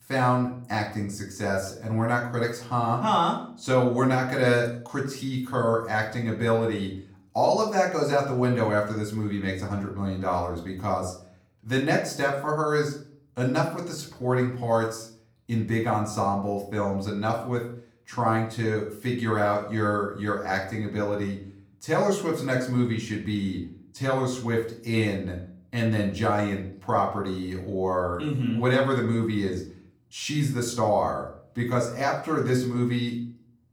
found acting success, and we're not critics, huh? Huh? So we're not gonna critique her acting ability. All of that goes out the window after this movie makes hundred million dollars because the next step for her is enough with the supporting parts in big ensemble films, enough with trying to figure out your your acting ability. Taylor Swift's next movie should be Taylor Swift in. And then Giant Property, or mm-hmm. whatever the movie is, she's the star. Because after this movie